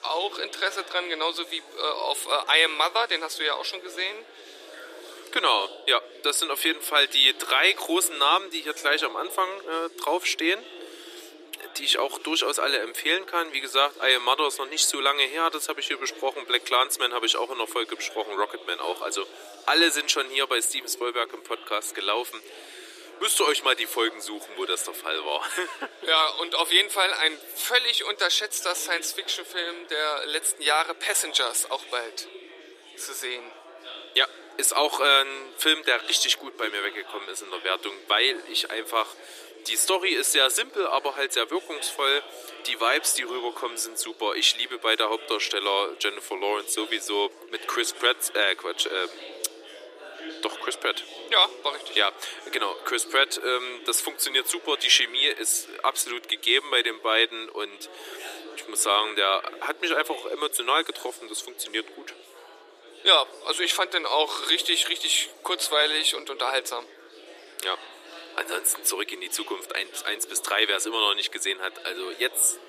auch Interesse dran. Genauso wie äh, auf äh, I Am Mother. Den hast du ja auch schon gesehen. Genau, ja. Das sind auf jeden Fall die drei großen Namen, die hier gleich am Anfang äh, draufstehen. Die ich auch durchaus alle empfehlen kann. Wie gesagt, I Am Mother ist noch nicht so lange her. Das habe ich hier besprochen. Black Clansman habe ich auch in der Folge besprochen. Rocketman auch. Also alle sind schon hier bei Steven Spielberg im Podcast gelaufen. Müsst ihr euch mal die Folgen suchen, wo das der Fall war. Ja, und auf jeden Fall ein völlig unterschätzter Science-Fiction-Film der letzten Jahre. Passengers auch bald zu sehen. Ja. Ist auch ein Film, der richtig gut bei mir weggekommen ist in der Wertung, weil ich einfach. Die Story ist sehr simpel, aber halt sehr wirkungsvoll. Die Vibes, die rüberkommen, sind super. Ich liebe beide Hauptdarsteller, Jennifer Lawrence, sowieso mit Chris Pratt. Äh, Quatsch. Ähm, doch, Chris Pratt. Ja, war richtig. Ja, genau. Chris Pratt, ähm, das funktioniert super. Die Chemie ist absolut gegeben bei den beiden. Und ich muss sagen, der hat mich einfach emotional getroffen. Das funktioniert gut. Ja, also ich fand den auch richtig, richtig kurzweilig und unterhaltsam. Ja. Ansonsten zurück in die Zukunft, Ein, eins bis drei, wer es immer noch nicht gesehen hat. Also jetzt